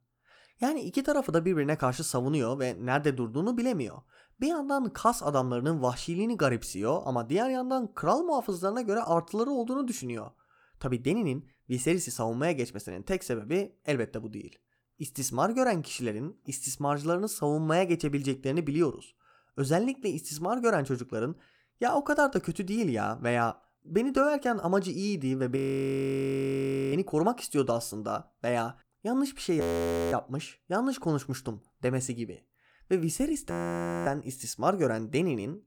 Yani iki tarafı da birbirine karşı savunuyor ve nerede durduğunu bilemiyor. Bir yandan kas adamlarının vahşiliğini garipsiyor ama diğer yandan kral muhafızlarına göre artıları olduğunu düşünüyor. Tabi Deni'nin Viserys'i savunmaya geçmesinin tek sebebi elbette bu değil. İstismar gören kişilerin istismarcılarını savunmaya geçebileceklerini biliyoruz. Özellikle istismar gören çocukların ya o kadar da kötü değil ya veya beni döverken amacı iyiydi ve beni korumak istiyordu aslında veya yanlış bir şey yapmış, yanlış konuşmuştum demesi gibi. Ve Viserys'ten istismar gören Dany'nin